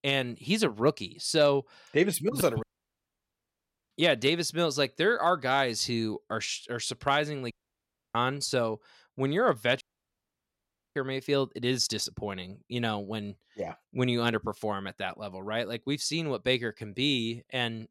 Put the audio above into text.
And he's a rookie. So, Davis Mills had a really Yeah, Davis Mills. Like, there are guys who are are surprisingly on. So, when you're a veteran Baker Mayfield, it is disappointing, you know, when, when you underperform at that level, right? Like, we've seen what Baker can be, and